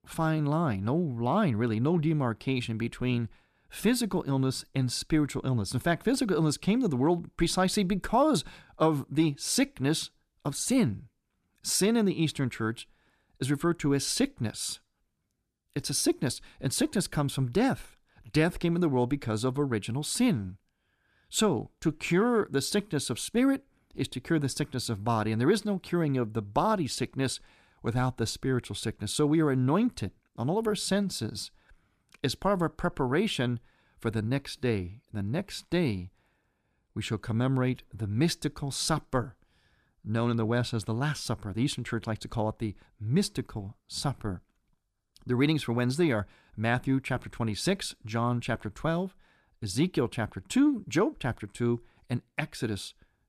fine line, no line really, no demarcation between physical illness and spiritual illness. In fact, physical illness came to the world precisely because of the sickness of sin. Sin in the Eastern Church is referred to as sickness, it's a sickness, and sickness comes from death. Death came in the world because of original sin. So, to cure the sickness of spirit, is to cure the sickness of body and there is no curing of the body sickness without the spiritual sickness so we are anointed on all of our senses as part of our preparation for the next day the next day we shall commemorate the mystical supper known in the west as the last supper the eastern church likes to call it the mystical supper. the readings for wednesday are matthew chapter twenty six john chapter twelve ezekiel chapter two job chapter two and exodus.